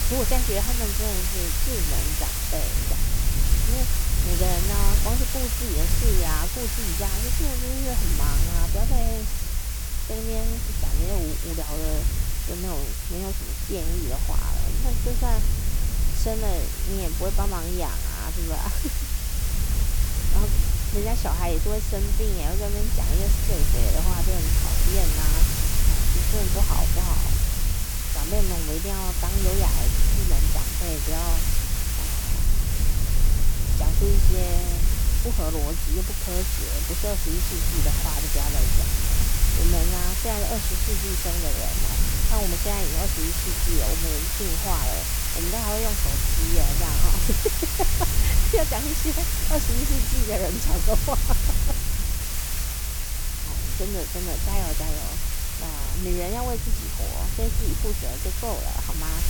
，可我现在觉得他们真的是智能长辈这样，因为每个人呢，光是顾自己的事啊，顾自己家，就真的就是很忙啊，不要在那在那边讲这些无无聊的，这没有没有什么建议的话了。那就算生了，你也不会帮忙养啊，对吧？然后人家小孩也是会生病、欸，也会在那边讲一些碎嘴的话，就很讨厌呐。哦，就真的不好不好，长辈们，我们一定要当优雅智能长辈，不要嗯讲、呃、出一些不合逻辑又不科学、不是二十一世纪的话，就不要再讲了。我们啊，虽然是二十世纪生的人哦、喔，但我们现在已经二十一世纪了，我们也是进化了，我们都还会用手机啊，这样哦、喔，所以 要讲一些二十一世纪的人讲的话。哦，真的真的，加油加油！那女人要为自己活，对自己负责就够了，好吗？